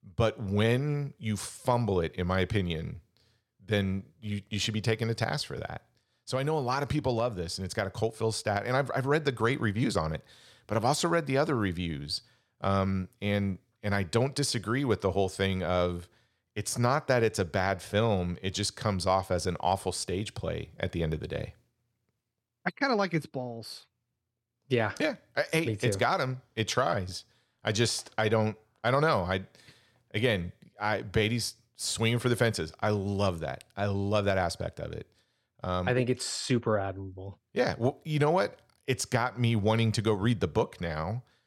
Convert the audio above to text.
but when you fumble it in my opinion then you you should be taking to task for that so i know a lot of people love this and it's got a cult filled stat and I've, I've read the great reviews on it but i've also read the other reviews um, and and i don't disagree with the whole thing of it's not that it's a bad film. It just comes off as an awful stage play at the end of the day. I kind of like its balls. Yeah. Yeah. I, it's, hey, it's got them. It tries. I just, I don't, I don't know. I, again, I, Beatty's swinging for the fences. I love that. I love that aspect of it. Um, I think it's super admirable. Yeah. Well, you know what? It's got me wanting to go read the book now